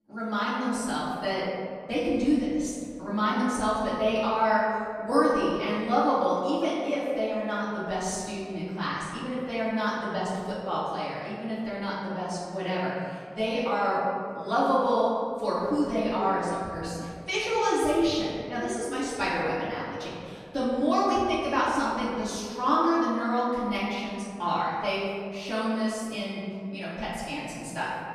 remind themselves that they can do this remind themselves that they are worthy and lovable even if they are not the best student in class even if they are not the best football player even if they're not the best whatever they are lovable for who they are as a person visualization now this is my spider web analogy the more we think about something the stronger the neural connections are they've shown this in you know pet scans and stuff